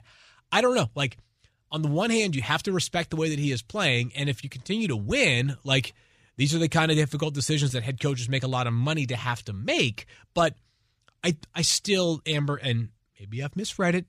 I don't know. Like, on the one hand, you have to respect the way that he is playing, and if you continue to win, like these are the kind of difficult decisions that head coaches make a lot of money to have to make. But I, I still, Amber, and maybe I've misread it.